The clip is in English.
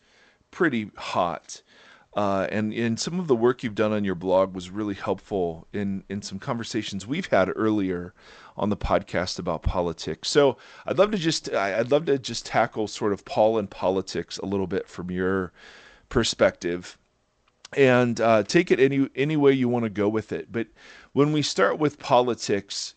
pretty hot. Uh, and, and some of the work you've done on your blog was really helpful in in some conversations we've had earlier on the podcast about politics. So I'd love to just I'd love to just tackle sort of Paul and politics a little bit from your perspective and uh, take it any any way you want to go with it. But when we start with politics,